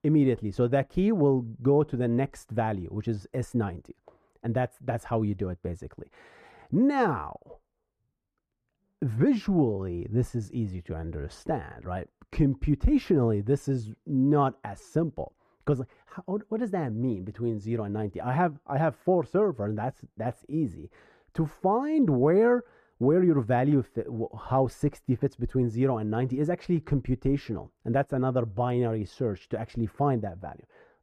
immediately. So that key will go to the next value, which is S90. And that's that's how you do it basically. Now Visually, this is easy to understand, right? Computationally, this is not as simple. Because like how, what does that mean between zero and ninety? I have I have four servers, and that's that's easy. To find where where your value fit how 60 fits between zero and ninety is actually computational. And that's another binary search to actually find that value.